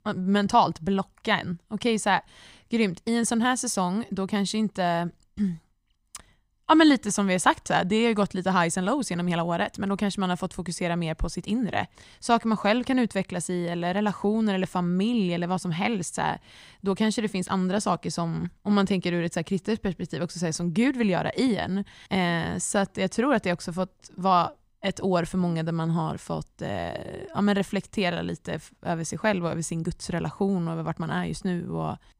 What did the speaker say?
mentalt blocka en. Okej, så här, grymt. I en sån här säsong, då kanske inte... Ja men Lite som vi har sagt, så här, det har gått lite highs and lows genom hela året, men då kanske man har fått fokusera mer på sitt inre. Saker man själv kan utvecklas i, eller relationer eller familj eller vad som helst. Så här, då kanske det finns andra saker som, om man tänker ur ett så här, kritiskt perspektiv, också säger som Gud vill göra i en. Eh, så att jag tror att det också fått vara ett år för många där man har fått eh, ja, men reflektera lite f- över sig själv och över sin gudsrelation och över vart man är just nu. Och-,